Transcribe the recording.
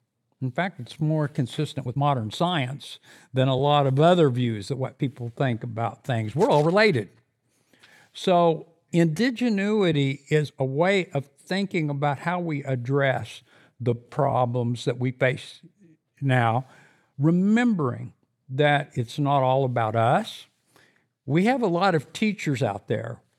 in fact it's more consistent with modern science than a lot of other views that what people think about things we're all related so Indigenuity is a way of thinking about how we address the problems that we face now, remembering that it's not all about us. We have a lot of teachers out there